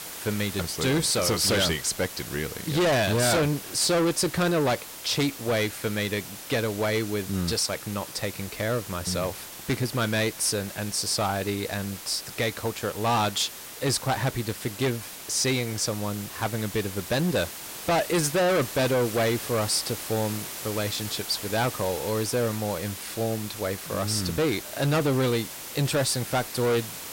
For me to Absolutely. do so, so socially yeah. expected, really. Yeah. Yeah. yeah. So, so it's a kind of like cheat way for me to get away with mm. just like not taking care of myself mm. because my mates and and society and the gay culture at large is quite happy to forgive seeing someone having a bit of a bender. But is there a better way for us to form relationships with alcohol, or is there a more informed way for us mm. to be? Another really interesting factoid.